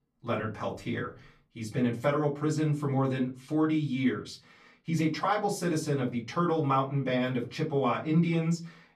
Leonard Peltier. He's been in federal prison for more than 40 years. He's a tribal citizen of the Turtle Mountain Band of Chippewa Indians